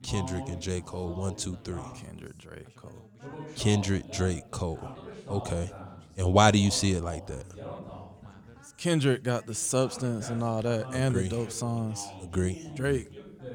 Kendrick, and J. Cole? One, two, three. Kendrick, Drake, Cole. Kendrick, Drake, Cole. Okay, and why do you see it like that? Kendrick got the substance and all that, and Agree. the dope songs. Agree. Drake,